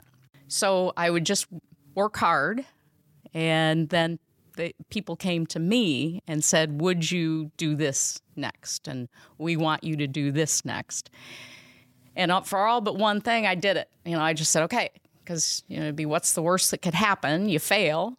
so i would just work hard and then the people came to me and said would you do this next and we want you to do this next and up for all but one thing i did it you know i just said okay because you know it'd be what's the worst that could happen you fail